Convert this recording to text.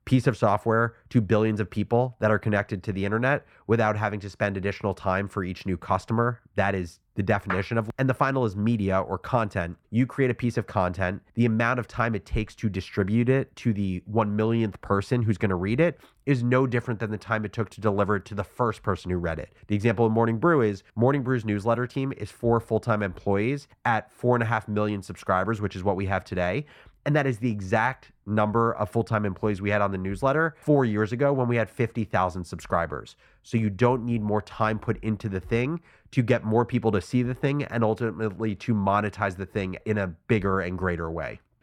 piece of software to billions of people that are connected to the internet without having to spend additional time for each new customer. That is the definition of, and the final is media or content. You create a piece of content, the amount of time it takes to distribute it to the one millionth person who's going to read it is no different than the time it took to deliver it to the first person who read it. The example of Morning Brew is Morning Brew's newsletter team is four full time employees at four and a half million subscribers, which is what we have today. And that is the exact number of full time employees we had on the newsletter four years ago when we had 50,000 subscribers. So you don't need more time put into the thing to get more people to see the thing and ultimately to monetize the thing in a bigger and greater way.